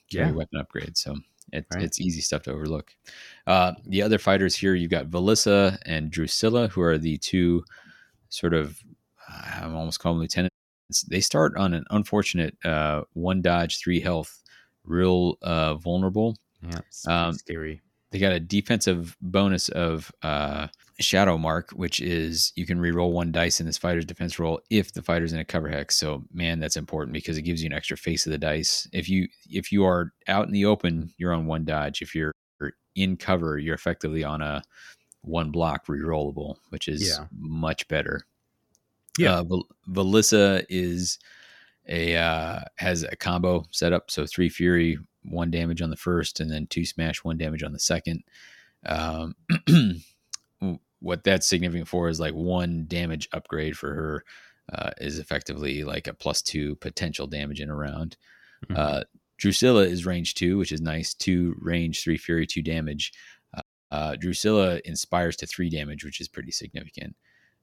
carry yeah. weapon upgrades so it, right. it's easy stuff to overlook uh, the other fighters here you've got velissa and drusilla who are the two sort of uh, i almost call them lieutenants they start on an unfortunate uh, one dodge three health real uh, vulnerable yeah, um, scary they got a defensive bonus of uh, Shadow mark, which is you can reroll one dice in this fighter's defense roll if the fighter's in a cover hex. So man, that's important because it gives you an extra face of the dice. If you if you are out in the open, you're on one dodge. If you're in cover, you're effectively on a one block rerollable, which is yeah. much better. Yeah, uh, V Val- is a uh has a combo setup. So three fury, one damage on the first, and then two smash, one damage on the second. Um What that's significant for is like one damage upgrade for her uh, is effectively like a plus two potential damage in a round. Mm-hmm. Uh, Drusilla is range two, which is nice. Two range, three fury, two damage. Uh, Drusilla inspires to three damage, which is pretty significant.